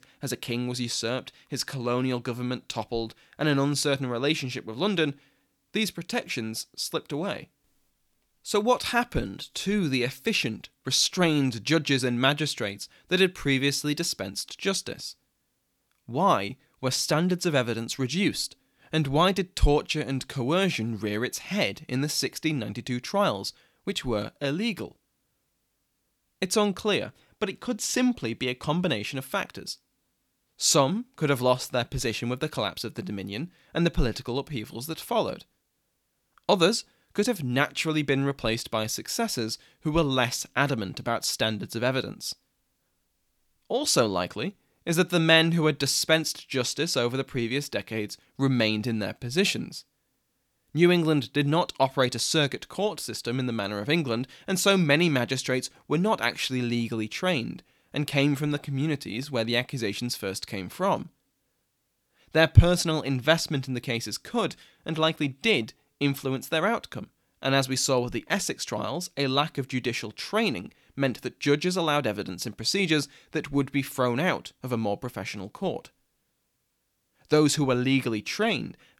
as a king was usurped, his colonial government toppled, and an uncertain relationship with London, these protections slipped away. So, what happened to the efficient, restrained judges and magistrates that had previously dispensed justice? Why were standards of evidence reduced? And why did torture and coercion rear its head in the 1692 trials, which were illegal? It's unclear, but it could simply be a combination of factors. Some could have lost their position with the collapse of the Dominion and the political upheavals that followed. Others could have naturally been replaced by successors who were less adamant about standards of evidence. Also, likely is that the men who had dispensed justice over the previous decades remained in their positions. New England did not operate a circuit court system in the manner of England, and so many magistrates were not actually legally trained and came from the communities where the accusations first came from. Their personal investment in the cases could, and likely did, influence their outcome. And as we saw with the Essex trials, a lack of judicial training meant that judges allowed evidence and procedures that would be thrown out of a more professional court. Those who were legally trained